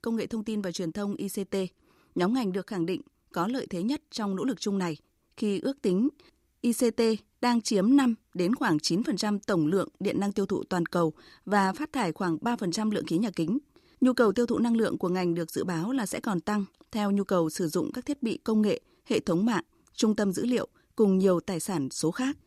công nghệ thông tin và truyền thông ICT. Nhóm ngành được khẳng định có lợi thế nhất trong nỗ lực chung này khi ước tính ICT đang chiếm 5 đến khoảng 9% tổng lượng điện năng tiêu thụ toàn cầu và phát thải khoảng 3% lượng khí nhà kính. Nhu cầu tiêu thụ năng lượng của ngành được dự báo là sẽ còn tăng theo nhu cầu sử dụng các thiết bị công nghệ, hệ thống mạng, trung tâm dữ liệu cùng nhiều tài sản số khác.